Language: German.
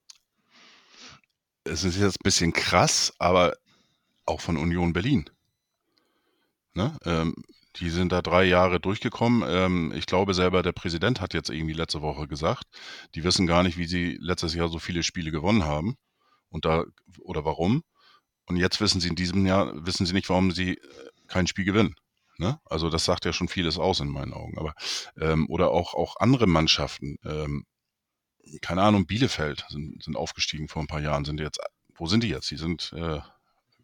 ähm, es ist jetzt ein bisschen krass, aber auch von Union Berlin. Ne? Ähm, die sind da drei Jahre durchgekommen. Ähm, ich glaube selber, der Präsident hat jetzt irgendwie letzte Woche gesagt. Die wissen gar nicht, wie sie letztes Jahr so viele Spiele gewonnen haben und da, oder warum. Und jetzt wissen sie in diesem Jahr, wissen sie nicht, warum sie. Äh, kein Spiel gewinnen. Ne? Also das sagt ja schon vieles aus in meinen Augen. Aber ähm, oder auch, auch andere Mannschaften, ähm, keine Ahnung, Bielefeld sind, sind aufgestiegen vor ein paar Jahren, sind die jetzt, wo sind die jetzt? Die sind äh,